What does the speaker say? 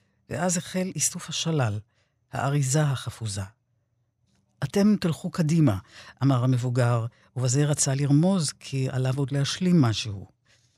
ואז החל איסוף השלל, האריזה החפוזה. אתם תלכו קדימה, אמר המבוגר, ובזה רצה לרמוז, כי עליו עוד להשלים משהו.